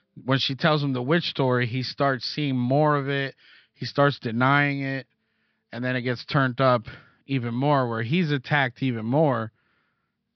when she tells him the witch story, he starts seeing more of it. He starts denying it, and then it gets turned up even more, where he's attacked even more.